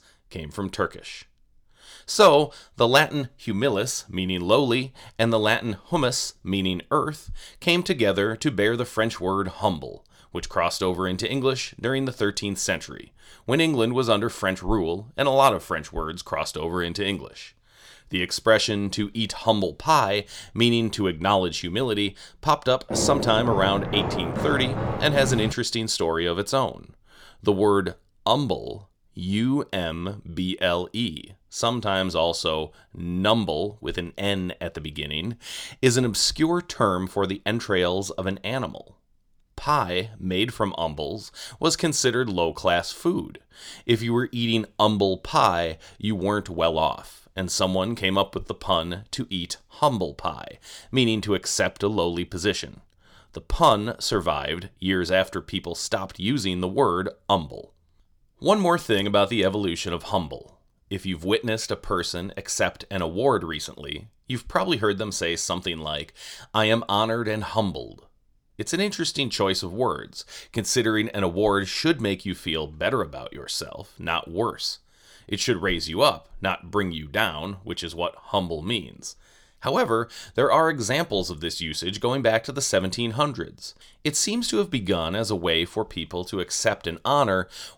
came from Turkish. So the Latin humilis, meaning lowly, and the Latin humus, meaning earth, came together to bear the French word humble, which crossed over into English during the 13th century when England was under French rule, and a lot of French words crossed over into English. The expression to eat humble pie, meaning to acknowledge humility, popped up sometime around 1830 and has an interesting story of its own. The word humble, u m b l e. Sometimes also numble with an N at the beginning, is an obscure term for the entrails of an animal. Pie made from umbles was considered low class food. If you were eating umble pie, you weren't well off, and someone came up with the pun to eat humble pie, meaning to accept a lowly position. The pun survived years after people stopped using the word umble. One more thing about the evolution of humble. If you've witnessed a person accept an award recently, you've probably heard them say something like, I am honored and humbled. It's an interesting choice of words, considering an award should make you feel better about yourself, not worse. It should raise you up, not bring you down, which is what humble means. However, there are examples of this usage going back to the 1700s. It seems to have begun as a way for people to accept and honor